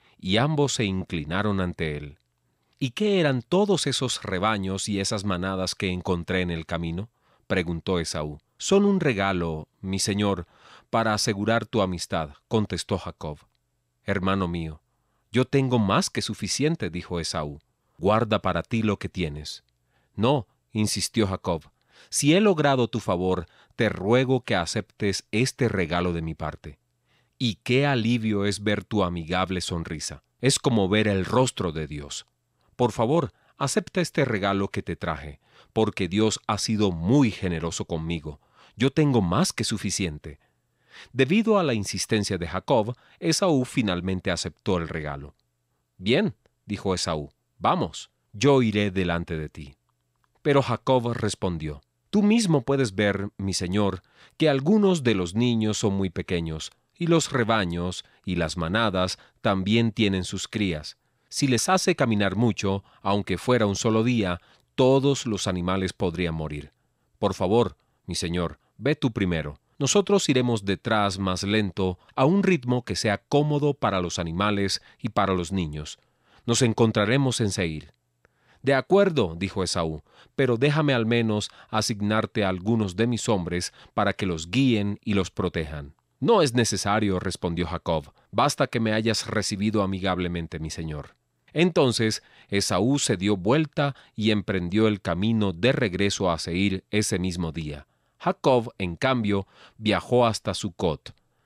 y ambos se inclinaron ante él. ¿Y qué eran todos esos rebaños y esas manadas que encontré en el camino? preguntó Esaú. Son un regalo, mi señor, para asegurar tu amistad, contestó Jacob. Hermano mío, yo tengo más que suficiente, dijo Esaú. Guarda para ti lo que tienes. No, insistió Jacob, si he logrado tu favor, te ruego que aceptes este regalo de mi parte. Y qué alivio es ver tu amigable sonrisa. Es como ver el rostro de Dios. Por favor, acepta este regalo que te traje, porque Dios ha sido muy generoso conmigo. Yo tengo más que suficiente. Debido a la insistencia de Jacob, Esaú finalmente aceptó el regalo. Bien, dijo Esaú, vamos, yo iré delante de ti. Pero Jacob respondió, Tú mismo puedes ver, mi señor, que algunos de los niños son muy pequeños, y los rebaños y las manadas también tienen sus crías. Si les hace caminar mucho, aunque fuera un solo día, todos los animales podrían morir. Por favor, mi señor, ve tú primero, nosotros iremos detrás más lento a un ritmo que sea cómodo para los animales y para los niños. Nos encontraremos en seguir. de acuerdo, dijo Esaú, pero déjame al menos asignarte a algunos de mis hombres para que los guíen y los protejan. No es necesario, respondió Jacob. Basta que me hayas recibido amigablemente, mi señor. Entonces, Esaú se dio vuelta y emprendió el camino de regreso a Seir ese mismo día. Jacob, en cambio, viajó hasta Sucot.